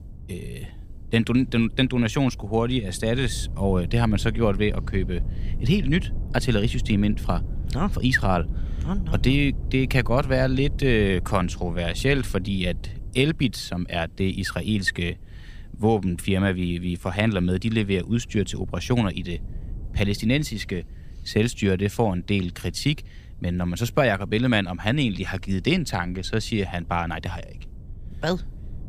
øh, den, don- den, den donation skulle hurtigt erstattes, og øh, det har man så gjort ved at købe et helt nyt artillerisystem ind fra, no. fra Israel. No, no, no. Og det, det kan godt være lidt øh, kontroversielt, fordi at Elbit, som er det israelske våbenfirma, vi, vi forhandler med, de leverer udstyr til operationer i det palæstinensiske selvstyre, det får en del kritik. Men når man så spørger Jacob Ellemann, om han egentlig har givet det en tanke, så siger han bare, nej, det har jeg ikke. Hvad?